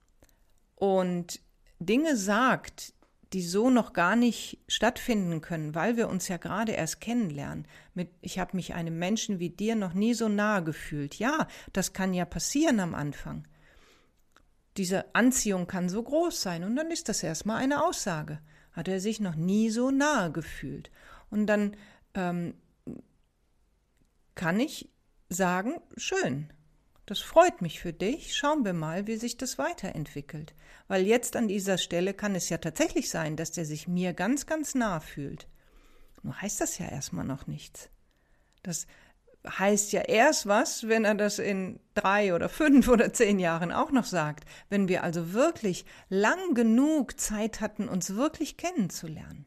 und Dinge sagt, die so noch gar nicht stattfinden können, weil wir uns ja gerade erst kennenlernen. Mit, ich habe mich einem Menschen wie dir noch nie so nahe gefühlt. Ja, das kann ja passieren am Anfang. Diese Anziehung kann so groß sein und dann ist das erstmal eine Aussage. Hat er sich noch nie so nahe gefühlt? Und dann ähm, kann ich sagen, schön. Das freut mich für dich. Schauen wir mal, wie sich das weiterentwickelt. Weil jetzt an dieser Stelle kann es ja tatsächlich sein, dass der sich mir ganz, ganz nah fühlt. Nur heißt das ja erstmal noch nichts. Das heißt ja erst was, wenn er das in drei oder fünf oder zehn Jahren auch noch sagt. Wenn wir also wirklich lang genug Zeit hatten, uns wirklich kennenzulernen.